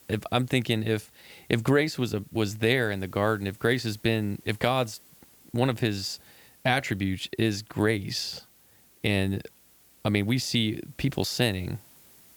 if I'm thinking if if grace was a, was there in the garden if grace has been if God's one of his attributes is grace and I mean we see people sinning